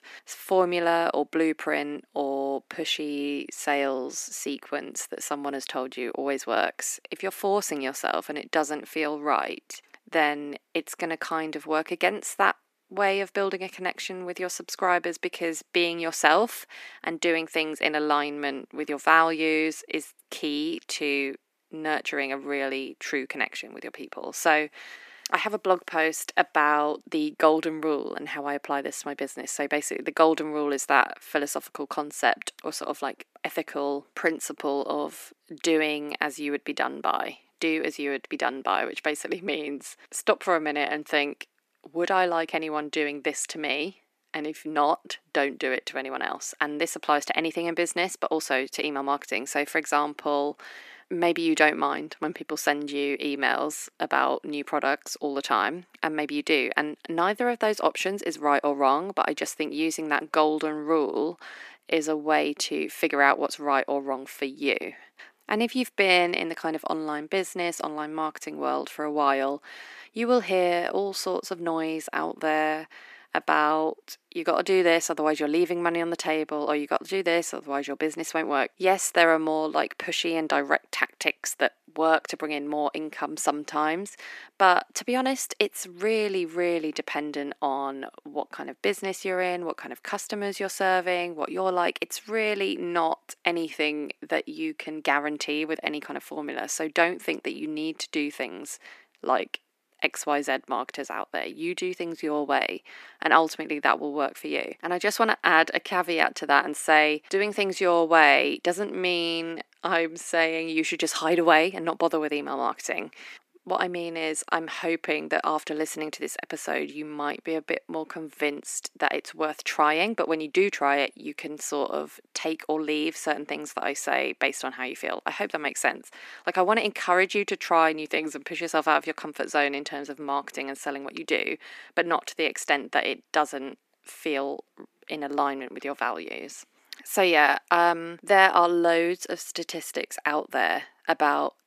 formula or blueprint or pushy sales sequence that someone has told you always works if you're forcing yourself and it doesn't feel right then it's going to kind of work against that way of building a connection with your subscribers because being yourself and doing things in alignment with your values is key to Nurturing a really true connection with your people. So, I have a blog post about the golden rule and how I apply this to my business. So, basically, the golden rule is that philosophical concept or sort of like ethical principle of doing as you would be done by, do as you would be done by, which basically means stop for a minute and think, would I like anyone doing this to me? And if not, don't do it to anyone else. And this applies to anything in business, but also to email marketing. So, for example, Maybe you don't mind when people send you emails about new products all the time, and maybe you do. And neither of those options is right or wrong, but I just think using that golden rule is a way to figure out what's right or wrong for you. And if you've been in the kind of online business, online marketing world for a while, you will hear all sorts of noise out there. About you got to do this, otherwise, you're leaving money on the table, or you got to do this, otherwise, your business won't work. Yes, there are more like pushy and direct tactics that work to bring in more income sometimes. But to be honest, it's really, really dependent on what kind of business you're in, what kind of customers you're serving, what you're like. It's really not anything that you can guarantee with any kind of formula. So don't think that you need to do things like. XYZ marketers out there. You do things your way and ultimately that will work for you. And I just want to add a caveat to that and say doing things your way doesn't mean I'm saying you should just hide away and not bother with email marketing. What I mean is, I'm hoping that after listening to this episode, you might be a bit more convinced that it's worth trying. But when you do try it, you can sort of take or leave certain things that I say based on how you feel. I hope that makes sense. Like, I want to encourage you to try new things and push yourself out of your comfort zone in terms of marketing and selling what you do, but not to the extent that it doesn't feel in alignment with your values. So, yeah, um, there are loads of statistics out there about